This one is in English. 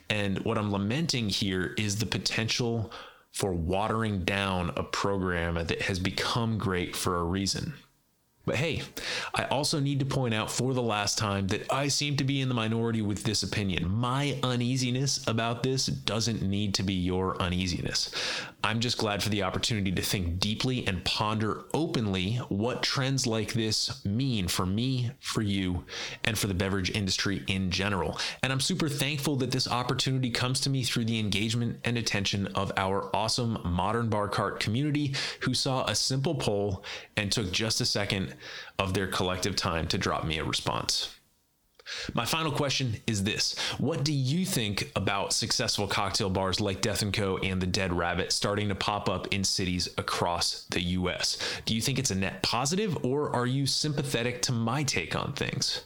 And what I'm lamenting here is the potential for watering down a program that has become great for a reason. But hey, I also need to point out for the last time that I seem to be in the minority with this opinion. My uneasiness about this doesn't need to be your uneasiness. I'm just glad for the opportunity to think deeply and ponder openly what trends like this mean for me, for you, and for the beverage industry in general. And I'm super thankful that this opportunity comes to me through the engagement and attention of our awesome modern bar cart community who saw a simple poll and took just a second of their collective time to drop me a response my final question is this what do you think about successful cocktail bars like death & co and the dead rabbit starting to pop up in cities across the us do you think it's a net positive or are you sympathetic to my take on things